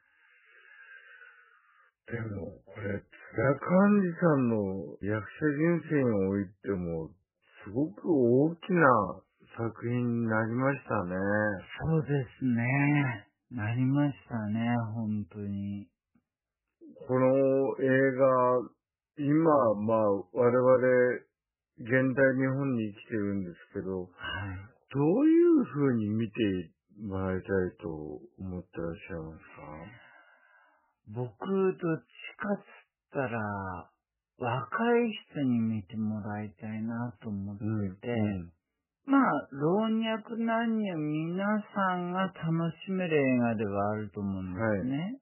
はい、でもこれ津田寛二さんの役者人生においてもすすごく大きななな作品ににりりままししたたねねねそうです、ねなりましたね、本当にこの映画今、まあ、我々現代日本に生きてるんですけど、はい、どういうふうに見てもらいたいと思ってらっしゃいますか僕どっっちかつったら若い人に見てもらいたいなと思ってて、うんうん、まあ老若男女皆さんが楽しめる映画ではあると思うんですね